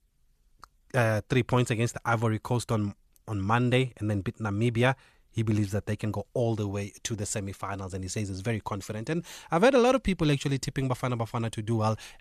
uh, three points against the Ivory Coast on on Monday and then beat Namibia, he believes that they can go all the way to the semi-finals. And he says he's very confident. And I've had a lot of people actually tipping Bafana Bafana to do well